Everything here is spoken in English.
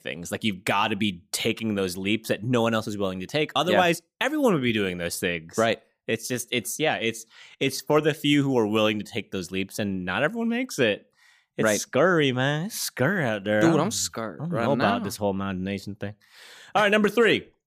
things. Like you've got to be taking those leaps that no one else is willing to take. Otherwise, yeah. everyone would be doing those things. Right? It's just it's yeah. It's it's for the few who are willing to take those leaps, and not everyone makes it. It's right. Scurry, man. Scurry out there. Dude, I don't, I'm scurry. Right about now. this whole imagination thing. All right, number three.